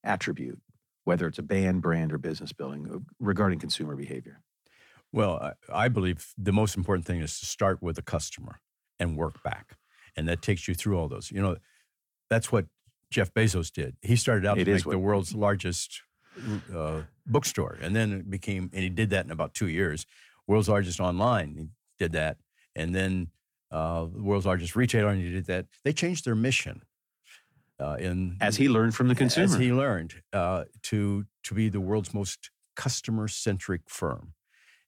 attribute, whether it's a band, brand, or business building regarding consumer behavior? Well, I believe the most important thing is to start with the customer and work back. And that takes you through all those. You know, that's what Jeff Bezos did. He started out to it make is what, the world's largest uh, bookstore. And then it became, and he did that in about two years. World's largest online, he did that. And then uh, the world's largest retailer, and he did that. They changed their mission. Uh, in, as he learned from the consumer. As he learned uh, to, to be the world's most customer-centric firm.